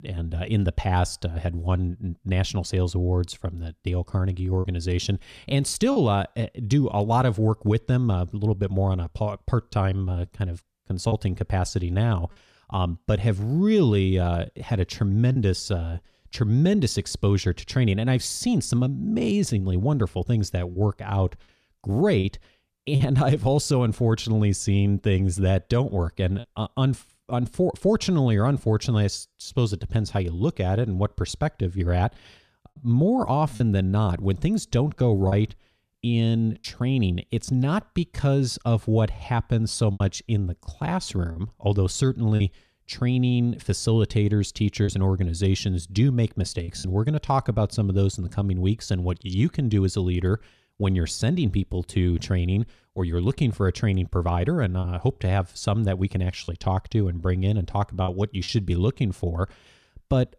and uh, in the past, I uh, had won national sales awards from the Dale Carnegie organization and still uh, do a lot of work with them, a little bit more on a part time uh, kind of consulting capacity now, um, but have really uh, had a tremendous, uh, tremendous exposure to training. And I've seen some amazingly wonderful things that work out great. And I've also unfortunately seen things that don't work. And uh, unfortunately, Unfortunately or unfortunately, I suppose it depends how you look at it and what perspective you're at. Uh, more often than not, when things don't go right in training, it's not because of what happens so much in the classroom, although certainly training facilitators, teachers, and organizations do make mistakes. And we're going to talk about some of those in the coming weeks and what you can do as a leader. When you're sending people to training or you're looking for a training provider, and I hope to have some that we can actually talk to and bring in and talk about what you should be looking for. But